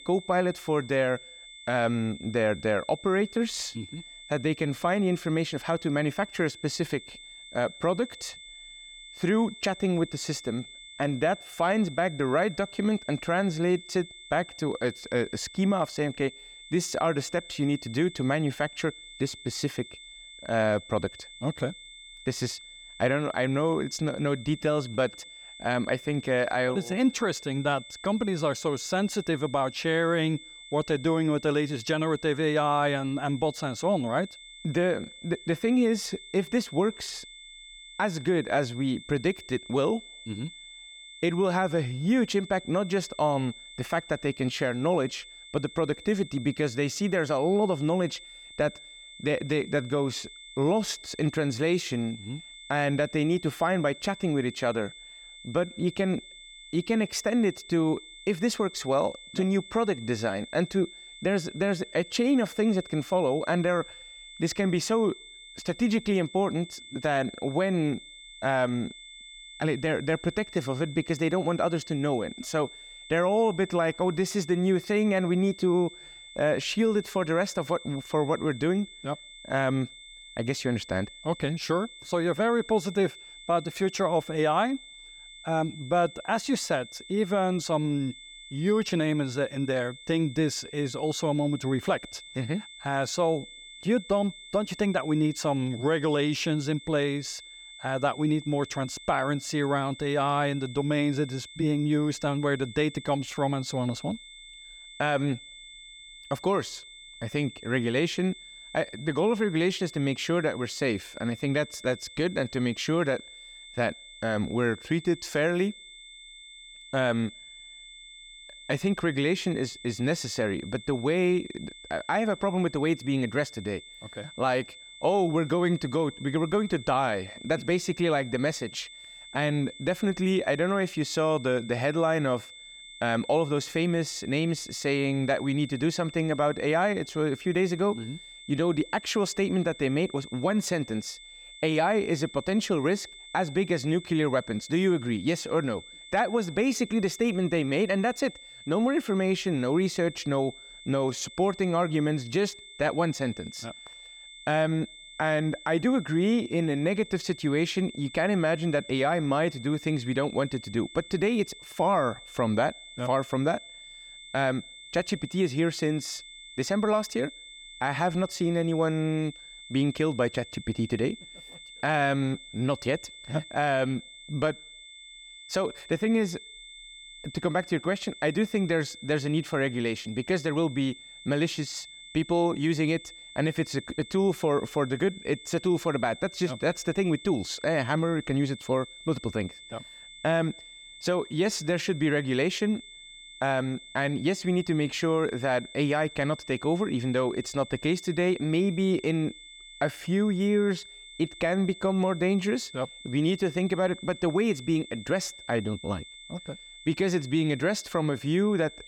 co-pilot for their, um, their, their operators mm-hmm. that they can find the information of how to manufacture a specific uh, product through chatting with the system and that finds back the right document and translates it back to a, a, a schema of saying okay these are the steps you need to do to manufacture this specific uh, product okay this is i don't know i know it's no, no details but um, I think: uh, it's interesting that companies are so sensitive about sharing, what they're doing with the latest generative AI and, and bots and so on, right?: the, the, the thing is, if this works as good as we predict it will, mm-hmm. it will have a huge impact not just on the fact that they can share knowledge, but the productivity, because they see there's a lot of knowledge that, they, they, that goes lost in translation, mm-hmm. and that they need to find by chatting with each other but you can, you can extend it to, if this works well, to yep. new product design and to there's, there's a chain of things that can follow. and there, this can be so strategically important that when um, they're, they're protective of it because they don't want others to know it. so they're all a bit like, oh, this is the new thing and we need to uh, shield it for the rest of what, for what we're doing. Yep. Um, i guess you understand. okay, sure. so you're very positive about the future of ai. Um, but as you said, even some huge names in there think this is also a moment to reflect. Mm-hmm. Uh, so you don't don't you think that we need some regulations in place, uh, that we need more transparency around AI and the domains that is being used and where the data comes from and so on and so on. Um, of course, I think regulation. I, the goal of regulation is to make sure that we're safe, and I think that's that's good. And to make sure that that. Um, we're treated fairly. Um, I think regulation is, is necessary, but the way, I have a problem with the way it's being addressed today. Okay. Like, oh, we're going to go, we're going to die. That's basically like the message. And definitely, I don't know if you saw the, the headline of um, all of those famous names saying that we need to do something about AI. It's a few days ago. Mm-hmm. You know, the actual statement that they made was one sentence, AI is a potential risk as big as nuclear weapons? Do you agree? Yes or no. That was basically the statement they made, and that's it. No more information. No research. No no supporting arguments. Just that one sentence. Yeah. Um, and I do agree. In a negative situation, you can imagine that AI might do things we don't want it to do. But today, it's far from that. Yeah. Far from that. Um, ChatGPT is here since December last year. I have not seen anyone. Being killed by ChatGPT today? Um, not yet. Yeah. Um, but so the thing is, to come back to your question, I do think there's there's a need for regulation because there will be malicious people using it, and if it's a, a tool for for the good, it's a tool for the bad. That's just oh. that's the thing with tools. A uh, hammer can use it for multiple things. Yeah. Um, so yes, there should be regulation, um, and yes, we need to make sure that AI cannot take over, even though it's not the case today. Maybe in a few years, it can become more dangerous. Yep. We need to think about it, but the way it's being addressed, I don't like.. Okay. because it's being addressed from a view that